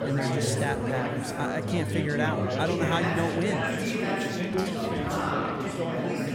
and they're just stat patters. I, I can't figure it out. I don't know how you don't win. I, yeah, I don't get it.